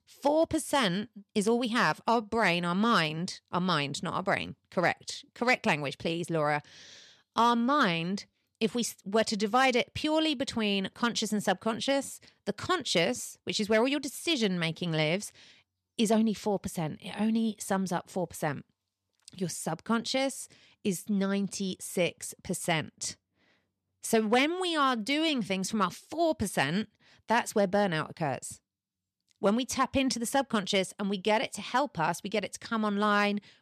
four percent is all we have. Our brain, our mind, our mind, not our brain, correct. Correct language, please, Laura. Our mind if we were to divide it purely between conscious and subconscious, the conscious, which is where all your decision making lives, is only 4%. It only sums up 4%. Your subconscious is 96%. So when we are doing things from our 4%, that's where burnout occurs. When we tap into the subconscious and we get it to help us, we get it to come online,